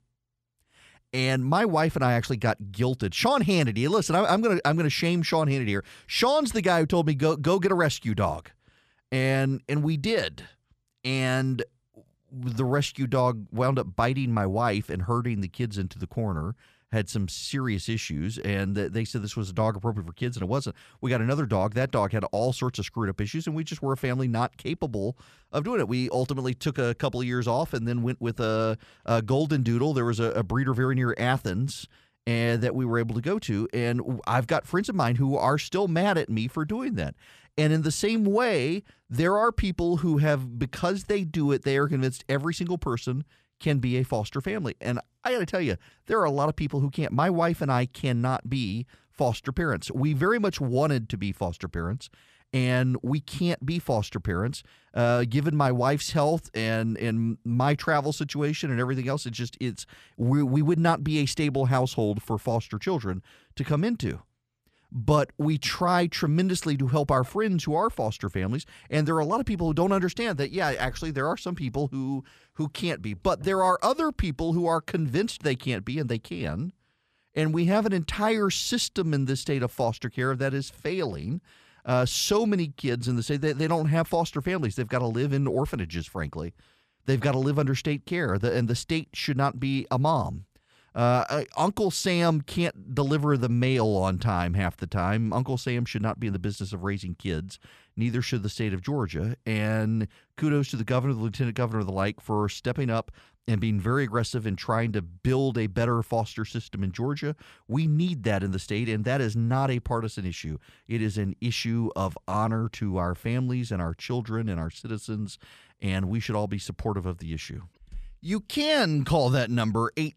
And my wife and I actually got guilted. Sean Hannity, listen, I'm, I'm gonna I'm gonna shame Sean Hannity here. Sean's the guy who told me go go get a rescue dog, and and we did, and. The rescue dog wound up biting my wife and herding the kids into the corner, had some serious issues. And they said this was a dog appropriate for kids, and it wasn't. We got another dog. That dog had all sorts of screwed up issues, and we just were a family not capable of doing it. We ultimately took a couple of years off and then went with a, a Golden Doodle. There was a, a breeder very near Athens and that we were able to go to. And I've got friends of mine who are still mad at me for doing that and in the same way there are people who have because they do it they are convinced every single person can be a foster family and i got to tell you there are a lot of people who can't my wife and i cannot be foster parents we very much wanted to be foster parents and we can't be foster parents uh, given my wife's health and, and my travel situation and everything else it's just it's, we, we would not be a stable household for foster children to come into but we try tremendously to help our friends who are foster families and there are a lot of people who don't understand that yeah actually there are some people who, who can't be but there are other people who are convinced they can't be and they can and we have an entire system in this state of foster care that is failing uh, so many kids in the state they, they don't have foster families they've got to live in orphanages frankly they've got to live under state care the, and the state should not be a mom uh, Uncle Sam can't deliver the mail on time half the time. Uncle Sam should not be in the business of raising kids. Neither should the state of Georgia. And kudos to the governor, the lieutenant governor, the like for stepping up and being very aggressive in trying to build a better foster system in Georgia. We need that in the state, and that is not a partisan issue. It is an issue of honor to our families and our children and our citizens, and we should all be supportive of the issue. You can call that number,